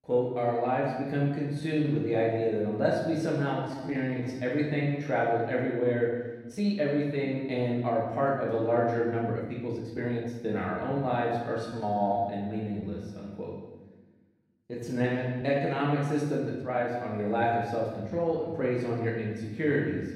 Quote, our lives become consumed with the idea that unless we somehow experience everything, travel everywhere, see everything, and are part of a larger number of people's experience, then our own lives are small and meaningless, unquote. It's an em- economic system that thrives on your lack of self control and preys on your insecurities.